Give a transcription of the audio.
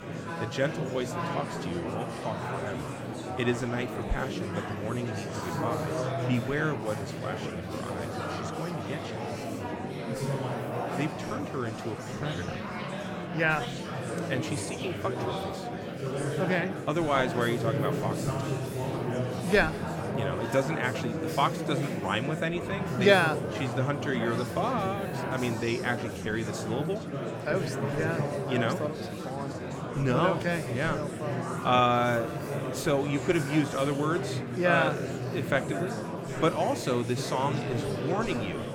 The gentle voice that talks to you won't talk forever. It is a night for passion, but the morning means a goodbye. Beware of what is flashing in her eyes. She's going to get you. They've turned her into a predator. Yeah. And she's seeking fuck trophies. Okay. Otherwise, why are you talking about fox hunting? Yeah. You know, it doesn't actually... The fox doesn't rhyme with anything. They, yeah. She's the hunter, you're the fox. I mean, they actually carry the syllable. I was... Yeah. You I know? always thought it was fawn. No. Was like, okay. Yeah. No, fox. Okay. Uh, so you could have used other words. yeah. Uh, effectively. But also, this song is warning you.